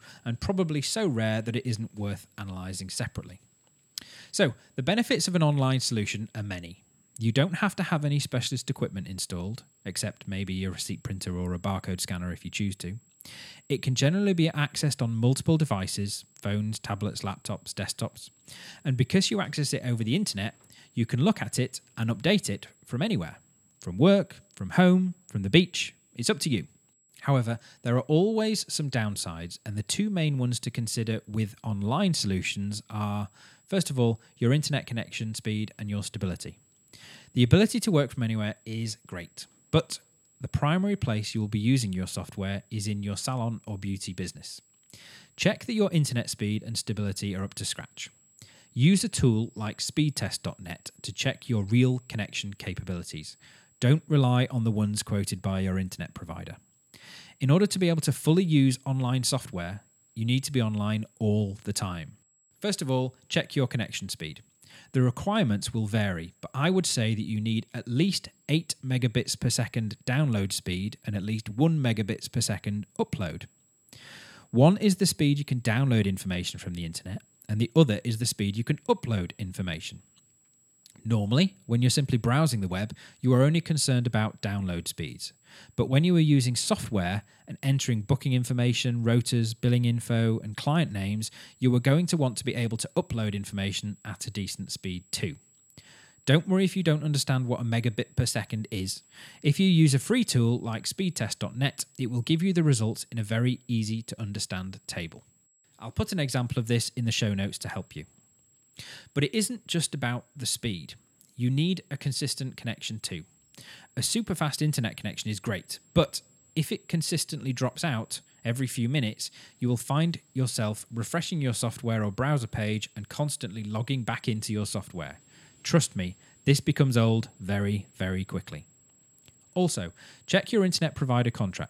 and probably so rare that it isn't worth analysing separately. So, the benefits of an online solution are many. You don't have to have any specialist equipment installed, except maybe your receipt printer or a barcode scanner if you choose to. It can generally be accessed on multiple devices phones, tablets, laptops, desktops. And because you access it over the internet, you can look at it and update it from anywhere from work, from home, from the beach. It's up to you. However, there are always some downsides, and the two main ones to consider with online solutions are first of all, your internet connection speed and your stability. The ability to work from anywhere is great, but the primary place you will be using your software is in your salon or beauty business. Check that your internet speed and stability are up to scratch. Use a tool like speedtest.net to check your real connection capabilities. Don't rely on the ones quoted by your internet provider. In order to be able to fully use online software, you need to be online all the time. First of all, check your connection speed. The requirements will vary, but I would say that you need at least 8 megabits per second download speed and at least 1 megabits per second upload. One is the speed you can download information from the internet, and the other is the speed you can upload information. Normally, when you're simply browsing the web, you are only concerned about download speeds. But when you are using software and entering booking information, rotors, billing info, and client names, you are going to want to be able to upload information at a decent speed too. Don't worry if you don't understand what a megabit per second is. If you use a free tool like speedtest.net, it will give you the results in a very easy to understand table. I'll put an example of this in the show notes to help you. But it isn't just about the speed. You need a consistent connection too. A super fast internet connection is great, but if it consistently drops out every few minutes, you will find yourself refreshing your software or browser page and constantly logging back into your software. Trust me, this becomes old very, very quickly. Also, check your internet provider